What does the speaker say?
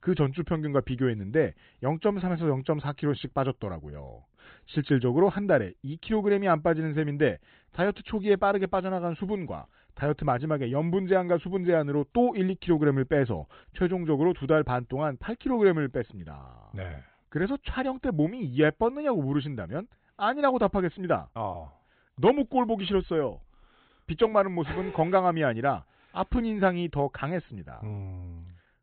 그 전주 평균과 비교했는데 0.3에서 0.4kg씩 빠졌더라고요. 실질적으로 한 달에 2kg이 안 빠지는 셈인데 다이어트 초기에 빠르게 빠져나간 수분과 다이어트 마지막에 염분 제한과 수분 제한으로 또 1~2kg을 빼서 최종적으로 두달반 동안 8kg을 뺐습니다. 네. 그래서 촬영 때 몸이 예뻤느냐고 물으신다면 아니라고 답하겠습니다. 어. 너무 꼴 보기 싫었어요. 비쩍 마른 모습은 건강함이 아니라. 아픈 인상이 더 강했습니다.